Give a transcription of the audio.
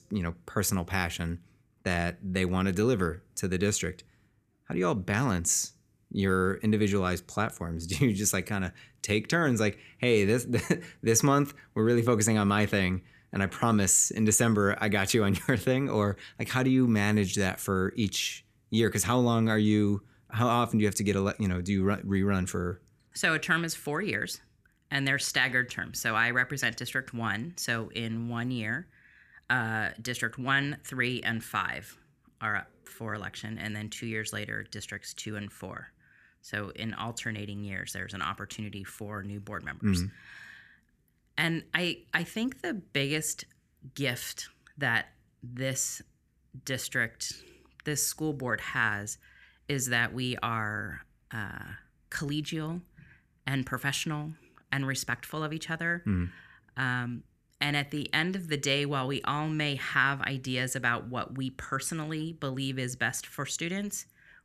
you know personal passion that they want to deliver to the district. How do you all balance? Your individualized platforms. Do you just like kind of take turns? Like, hey, this this month we're really focusing on my thing, and I promise in December I got you on your thing. Or like, how do you manage that for each year? Because how long are you? How often do you have to get a you know? Do you rerun for? So a term is four years, and they're staggered terms. So I represent District One. So in one year, uh, District One, Three, and Five are up for election, and then two years later, Districts Two and Four. So, in alternating years, there's an opportunity for new board members. Mm-hmm. And I, I think the biggest gift that this district, this school board has, is that we are uh, collegial and professional and respectful of each other. Mm-hmm. Um, and at the end of the day, while we all may have ideas about what we personally believe is best for students,